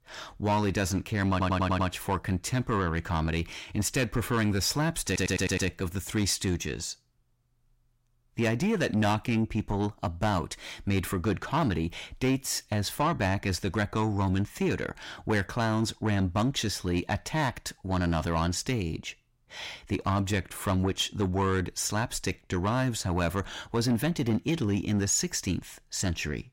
Wally doesn't care much for contemporary comedy, instead preferring the slapstick of the Three Stooges. The idea that knocking people about made for good comedy dates as far back as the Greco-Roman theater, where clowns rambunctiously attacked one another on stage. The object from which the word slapstick derives, however, was invented in Italy in the 16th century.